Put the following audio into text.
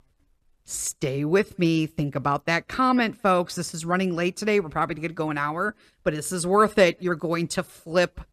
Stay with me. Think about that comment, folks. This is running late today. We're probably gonna go an hour, but this is worth it. You're going to flip